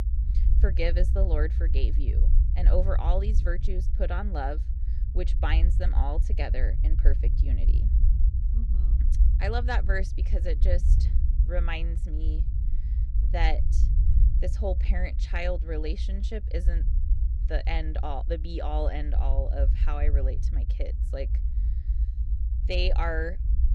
forgive as the lord forgave you and over all these virtues put on love which binds them all together in perfect unity mm-hmm. i love that verse because it just reminds me that this whole parent-child relationship isn't the end all the be all end all of how i relate to my kids like they are